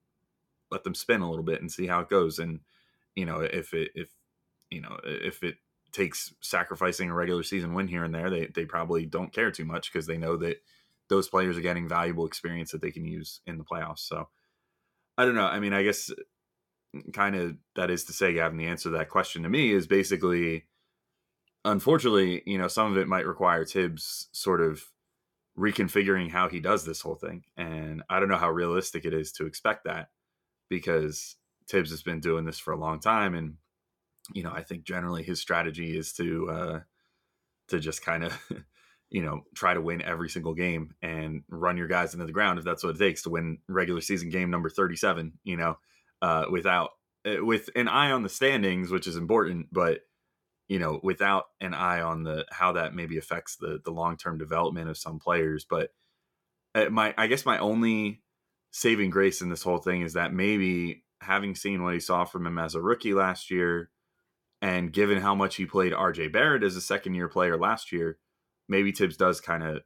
let them spin a little bit and see how it goes. And, you know, if it, if, you know, if it takes sacrificing a regular season win here and there, they, they probably don't care too much because they know that, those players are getting valuable experience that they can use in the playoffs so i don't know i mean i guess kind of that is to say having the answer to that question to me is basically unfortunately you know some of it might require tibbs sort of reconfiguring how he does this whole thing and i don't know how realistic it is to expect that because tibbs has been doing this for a long time and you know i think generally his strategy is to uh to just kind of You know, try to win every single game and run your guys into the ground if that's what it takes to win regular season game number thirty-seven. You know, uh, without uh, with an eye on the standings, which is important, but you know, without an eye on the how that maybe affects the the long term development of some players. But my, I guess my only saving grace in this whole thing is that maybe having seen what he saw from him as a rookie last year, and given how much he played R.J. Barrett as a second year player last year. Maybe Tibbs does kind of